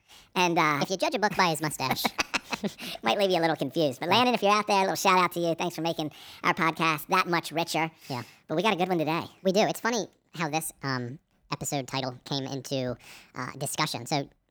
And uh... if you judge a book by his mustache. Might leave you a little confused, but yeah. Landon, if you're out there, a little shout out to you. Thanks for making our podcast that much richer. Yeah, but we got a good one today. We do. It's funny how this um, episode title came into uh, discussion. So,